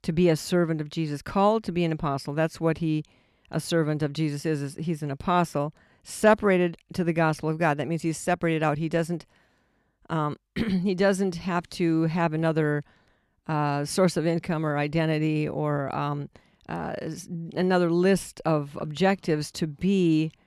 to be a servant of Jesus. Called to be an apostle, that's what he, a servant of Jesus is. is he's an apostle, separated to the gospel of God. That means he's separated out. He doesn't, um, he doesn't have to have another uh, source of income or identity or. Um, uh, another list of objectives to